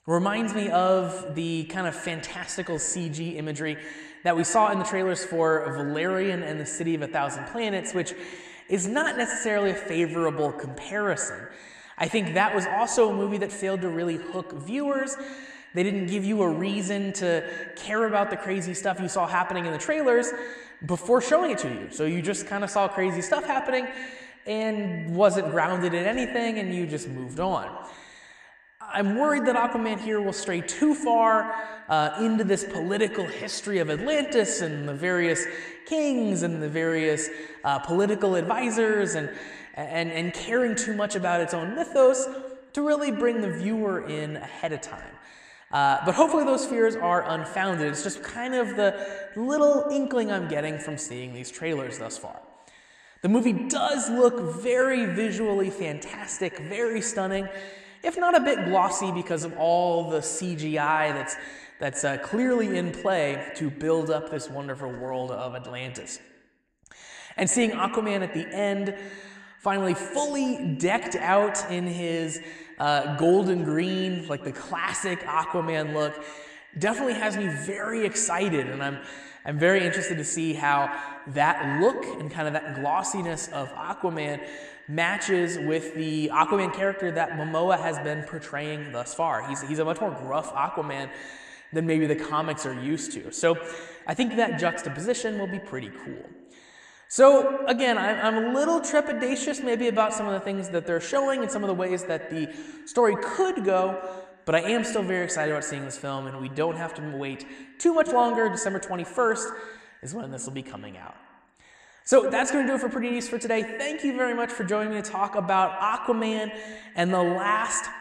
reminds me of the kind of fantastical CG imagery that we saw in the trailers for Valerian and the City of a Thousand Planets, which is not necessarily a favorable comparison. I think that was also a movie that failed to really hook viewers. They didn't give you a reason to care about the crazy stuff you saw happening in the trailers before showing it to you. So you just kind of saw crazy stuff happening and wasn't grounded in anything and you just moved on. I'm worried that Aquaman here will stray too far uh, into this political history of Atlantis and the various kings and the various uh, political advisors and, and, and caring too much about its own mythos. To really bring the viewer in ahead of time, uh, but hopefully those fears are unfounded. It's just kind of the little inkling I'm getting from seeing these trailers thus far. The movie does look very visually fantastic, very stunning, if not a bit glossy because of all the CGI that's that's uh, clearly in play to build up this wonderful world of Atlantis. And seeing Aquaman at the end finally fully decked out in his uh, golden green like the classic Aquaman look definitely has me very excited and I'm I'm very interested to see how that look and kind of that glossiness of Aquaman matches with the Aquaman character that Momoa has been portraying thus far. He's, he's a much more gruff Aquaman than maybe the comics are used to. So I think that juxtaposition will be pretty cool so again i'm a little trepidatious maybe about some of the things that they're showing and some of the ways that the story could go but i am still very excited about seeing this film and we don't have to wait too much longer december 21st is when this will be coming out so that's going to do it for pretty East for today thank you very much for joining me to talk about aquaman and the last